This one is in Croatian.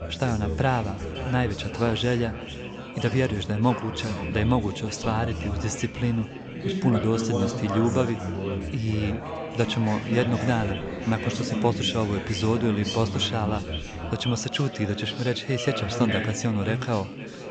šta je ona prava, najveća tvoja želja i da vjeruješ da je moguće, da je moguće ostvariti uz disciplinu, uz puno dosljednosti i ljubavi i da ćemo jednog dana, nakon što si poslušao ovu epizodu ili poslušala, da ćemo se čuti i da ćeš mi reći, hej, sjećaš se onda kad si ono rekao,